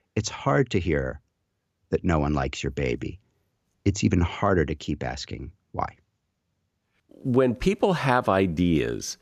it's hard to hear that no one likes your baby. It's even harder to keep asking why. When people have ideas,